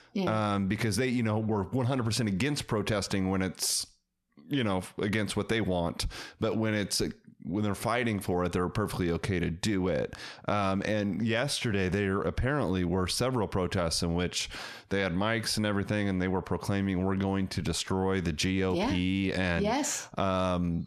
um, because they you know were 100 percent against protesting when it's you know against what they want, but when it's a, when they're fighting for it, they're perfectly okay to do it. Um, and yesterday, there apparently were several protests in which. They had mics and everything, and they were proclaiming, "We're going to destroy the GOP yeah. and yes. um,